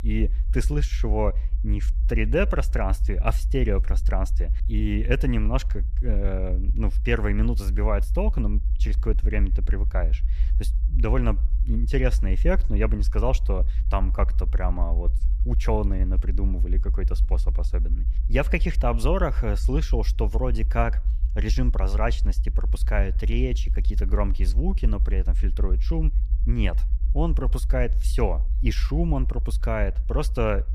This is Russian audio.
И ты слышишь его не в 3D-пространстве, а в стереопространстве. И это немножко э, ну, в первые минуты сбивает с толку, но через какое-то время ты привыкаешь. То есть довольно интересный эффект, но я бы не сказал, что там как-то прямо вот ученые напридумывали какой-то способ особенный. Я в каких-то обзорах слышал, что вроде как режим прозрачности пропускает речи, какие-то громкие звуки, но при этом фильтрует шум нет. Он пропускает все, и шум он пропускает. Просто